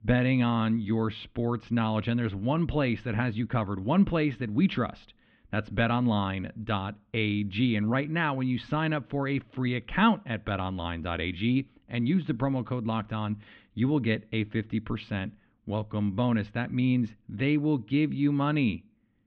betting on your sports knowledge and there's one place that has you covered, one place that we trust. That's betonline.ag. And right now when you sign up for a free account at betonline.ag and use the promo code LOCKEDON, you will get a 50% welcome bonus. That means they will give you money.